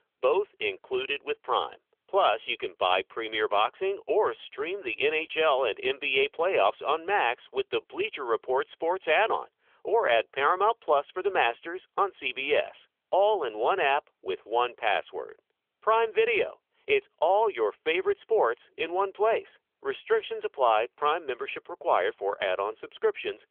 both included with Prime. Plus you can buy Premier Boxing or stream the NHL and NBA playoffs on Max with the Bleacher Report Sports add-on or add Paramount Plus for the Masters on CBS. All in one app with one password. Prime Video. It's all your favorite sports in one place. Restrictions apply. Prime membership required for add-on subscriptions.